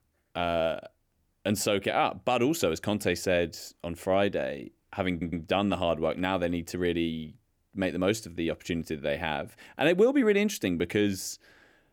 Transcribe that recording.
uh, and soak it up. But also, as Conte said on Friday, having done the hard work, now they need to really make the most of the opportunity that they have, and it will be really interesting because,